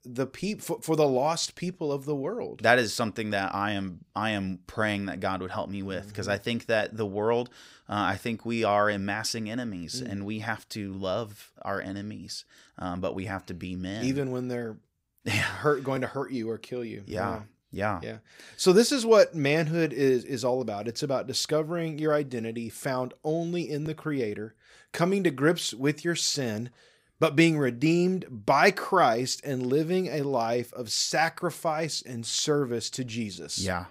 the peep for, for the lost people of the world that is something that i am i am praying that god would help me with because mm-hmm. i think that the world uh, i think we are amassing enemies mm-hmm. and we have to love our enemies um, but we have to be men even when they're hurt, going to hurt you or kill you yeah, yeah. Yeah. yeah. So this is what manhood is is all about. It's about discovering your identity found only in the Creator, coming to grips with your sin, but being redeemed by Christ and living a life of sacrifice and service to Jesus. Yeah.